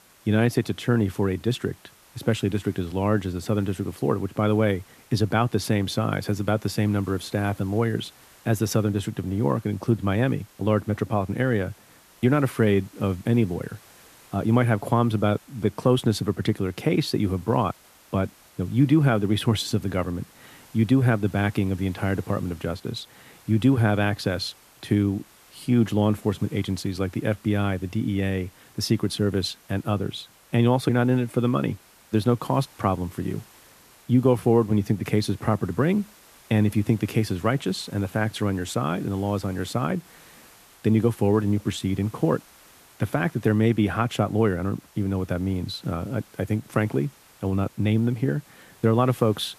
united states attorney for a district especially a district as large as the southern district of florida which by the way is about the same size has about the same number of staff and lawyers as the southern district of new york and includes miami a large metropolitan area you're not afraid of any lawyer uh, you might have qualms about the closeness of a particular case that you have brought but no, you do have the resources of the government. You do have the backing of the entire Department of Justice. You do have access to huge law enforcement agencies like the FBI, the DEA, the Secret Service, and others. And you also, you're not in it for the money. There's no cost problem for you. You go forward when you think the case is proper to bring. And if you think the case is righteous and the facts are on your side and the law is on your side, then you go forward and you proceed in court. The fact that there may be a hotshot lawyer I don't even know what that means. Uh, I, I think, frankly, I will not name them here. There are a lot of folks